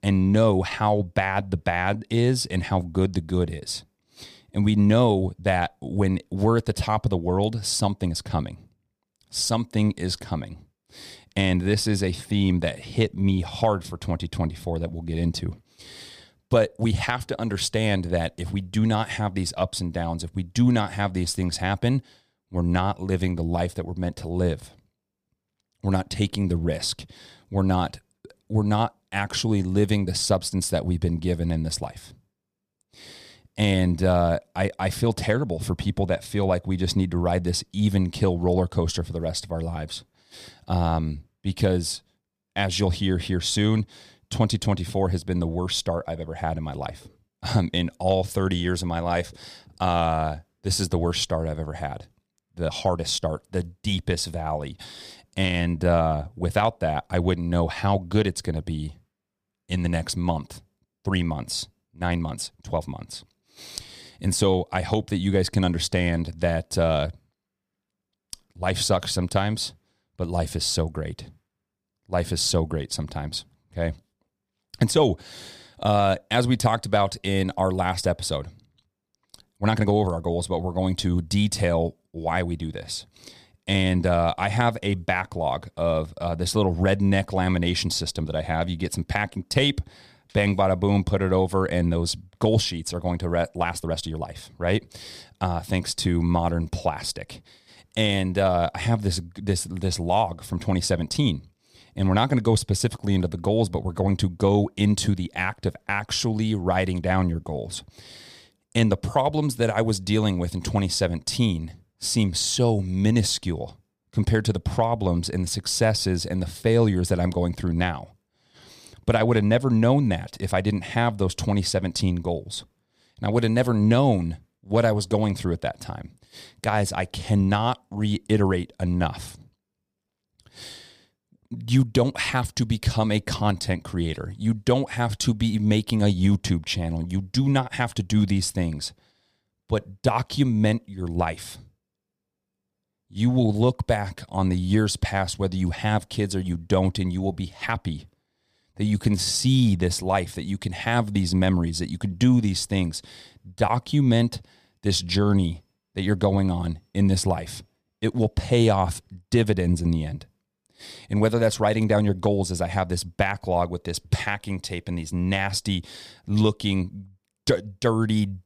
and know how bad the bad is and how good the good is. And we know that when we're at the top of the world, something is coming. Something is coming. And this is a theme that hit me hard for 2024 that we'll get into. But we have to understand that if we do not have these ups and downs, if we do not have these things happen, we're not living the life that we're meant to live. We're not taking the risk. We're not, we're not actually living the substance that we've been given in this life. And uh, I I feel terrible for people that feel like we just need to ride this even kill roller coaster for the rest of our lives, um, because as you'll hear here soon, 2024 has been the worst start I've ever had in my life. Um, in all 30 years of my life, uh, this is the worst start I've ever had. The hardest start, the deepest valley, and uh, without that, I wouldn't know how good it's going to be in the next month, three months, nine months. 12 months. And so I hope that you guys can understand that uh, life sucks sometimes, but life is so great. Life is so great sometimes. Okay. And so, uh, as we talked about in our last episode, we're not going to go over our goals, but we're going to detail why we do this. And uh, I have a backlog of uh, this little redneck lamination system that I have. You get some packing tape. Bang, bada boom, put it over, and those goal sheets are going to re- last the rest of your life, right? Uh, thanks to modern plastic. And uh, I have this, this, this log from 2017. And we're not going to go specifically into the goals, but we're going to go into the act of actually writing down your goals. And the problems that I was dealing with in 2017 seem so minuscule compared to the problems and the successes and the failures that I'm going through now. But I would have never known that if I didn't have those 2017 goals. And I would have never known what I was going through at that time. Guys, I cannot reiterate enough. You don't have to become a content creator, you don't have to be making a YouTube channel, you do not have to do these things. But document your life. You will look back on the years past, whether you have kids or you don't, and you will be happy that you can see this life that you can have these memories that you can do these things document this journey that you're going on in this life it will pay off dividends in the end and whether that's writing down your goals as i have this backlog with this packing tape and these nasty looking d- dirty